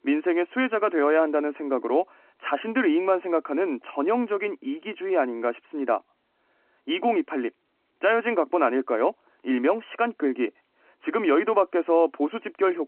민생의 수혜자가 되어야 한다는 생각으로 자신들 이익만 생각하는 전형적인 이기주의 아닌가 싶습니다. 2028님. 짜여진 각본 아닐까요? 일명 시간 끌기 지금 여의도 밖에서 보수 집결